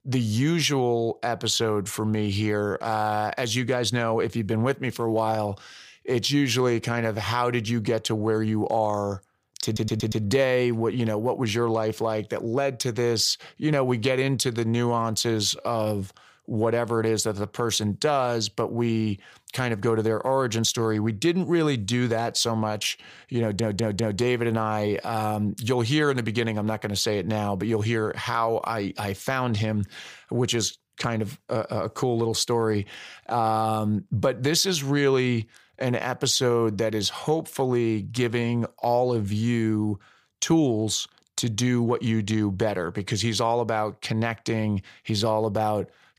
the usual episode for me here. Uh, as you guys know, if you've been with me for a while, it's usually kind of how did you get to where you are? Today, what you know, what was your life like that led to this? You know, we get into the nuances of whatever it is that the person does, but we kind of go to their origin story. We didn't really do that so much, you know. David and I, um, you'll hear in the beginning. I'm not going to say it now, but you'll hear how I, I found him, which is kind of a, a cool little story. Um, but this is really an episode that is hopefully giving all of you. Tools to do what you do better because he's all about connecting. He's all about